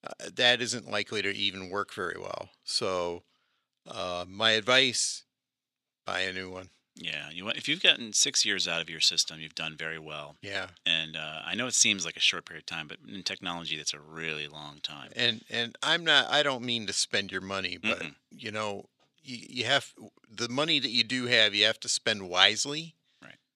uh, that isn't likely to even work very well. So, uh, my advice buy a new one. Yeah, you. If you've gotten six years out of your system, you've done very well. Yeah, and uh, I know it seems like a short period of time, but in technology, that's a really long time. And and I'm not. I don't mean to spend your money, but mm-hmm. you know, you, you have the money that you do have. You have to spend wisely,